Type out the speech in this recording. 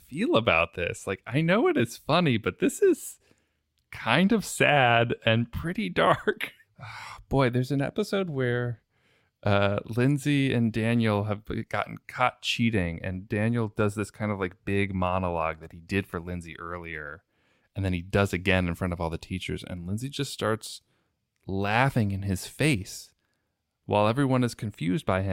feel about this. Like, I know it is funny, but this is kind of sad and pretty dark. Oh, boy, there's an episode where uh, Lindsay and Daniel have gotten caught cheating, and Daniel does this kind of like big monologue that he did for Lindsay earlier. And then he does again in front of all the teachers, and Lindsay just starts laughing in his face. While everyone is confused by